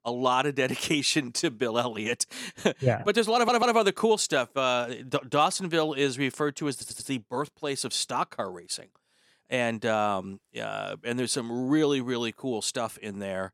a lot of dedication to bill elliott yeah. but there's a lot of other cool stuff uh, D- dawsonville is referred to as the birthplace of stock car racing and um, yeah, and there's some really really cool stuff in there